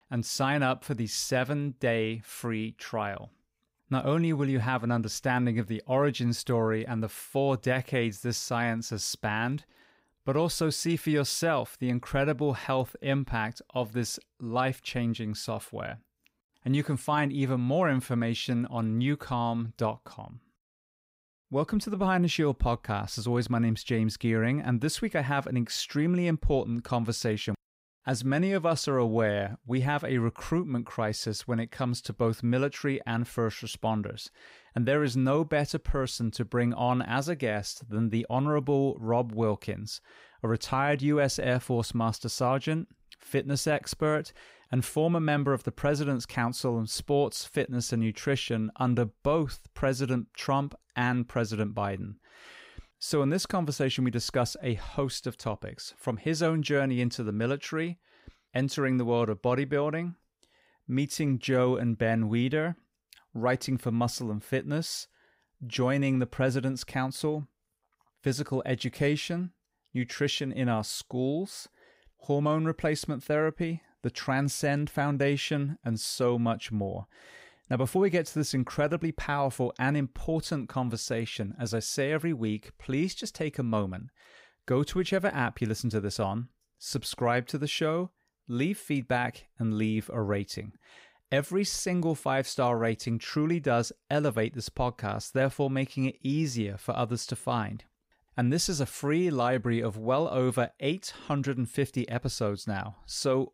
and sign up for the seven day free trial. Not only will you have an understanding of the origin story and the four decades this science has spanned, but also see for yourself the incredible health impact of this life changing software. And you can find even more information on newcom.com. Welcome to the Behind the Shield podcast. As always, my name is James Gearing, and this week I have an extremely important conversation. As many of us are aware, we have a recruitment crisis when it comes to both military and first responders. And there is no better person to bring on as a guest than the Honorable Rob Wilkins, a retired U.S. Air Force Master Sergeant, fitness expert, and former member of the President's Council on Sports, Fitness, and Nutrition under both President Trump and President Biden. So, in this conversation, we discuss a host of topics from his own journey into the military, entering the world of bodybuilding, meeting Joe and Ben Weeder, writing for Muscle and Fitness, joining the President's Council, physical education, nutrition in our schools, hormone replacement therapy, the Transcend Foundation, and so much more. Now, before we get to this incredibly powerful and important conversation, as I say every week, please just take a moment. Go to whichever app you listen to this on, subscribe to the show, leave feedback and leave a rating. Every single five star rating truly does elevate this podcast, therefore making it easier for others to find. And this is a free library of well over 850 episodes now. So